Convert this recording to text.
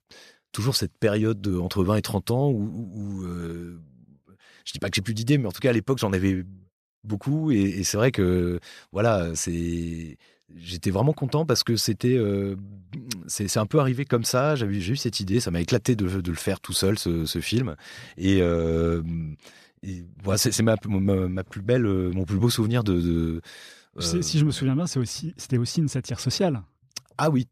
toujours Cette période de, entre 20 et 30 ans où, où, où euh, je dis pas que j'ai plus d'idées, mais en tout cas, à l'époque, j'en avais beaucoup, et, et c'est vrai que voilà, c'est j'étais vraiment content parce que c'était euh, c'est, c'est un peu arrivé comme ça. J'avais j'ai eu cette idée, ça m'a éclaté de, de le faire tout seul. Ce, ce film, et, euh, et voilà c'est, c'est ma, ma, ma plus belle, mon plus beau souvenir. De, de euh, si, euh, si je me souviens bien, c'est aussi, c'était aussi une satire sociale. Ah oui, euh,